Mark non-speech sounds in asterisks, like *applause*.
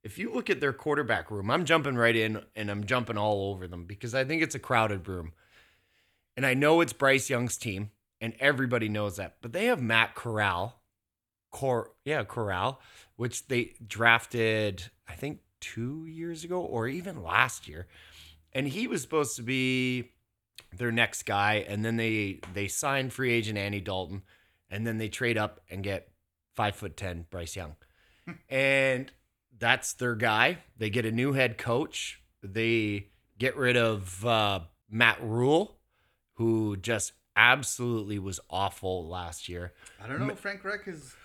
if you look at their quarterback room, I'm jumping right in and I'm jumping all over them because I think it's a crowded room. And I know it's Bryce Young's team and everybody knows that, but they have Matt Corral, Cor, yeah, Corral, which they drafted, I think two years ago or even last year and he was supposed to be their next guy and then they they signed free agent annie dalton and then they trade up and get five foot ten bryce young *laughs* and that's their guy they get a new head coach they get rid of uh, matt rule who just absolutely was awful last year i don't know frank reck is